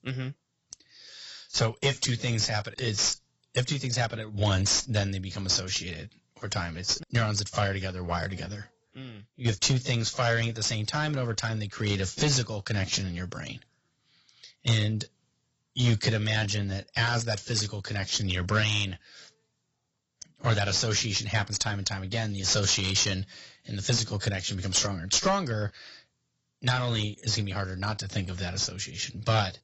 Mm-hmm. So if two things happen, it's. If two things happen at once, then they become associated over time. It's neurons that fire together, wire together. Mm. You have two things firing at the same time, and over time, they create a physical connection in your brain. And you could imagine that as that physical connection in your brain or that association happens time and time again, the association and the physical connection become stronger and stronger. Not only is it going to be harder not to think of that association, but